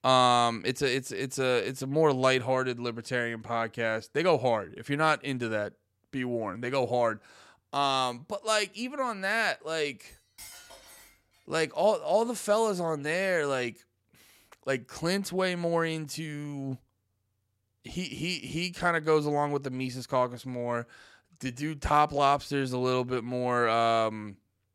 Um It's a it's it's a it's a more lighthearted libertarian podcast. They go hard. If you're not into that, be warned. They go hard. Um But like even on that, like like all all the fellas on there, like like Clint's way more into he he he kind of goes along with the mises caucus more the dude top lobsters a little bit more um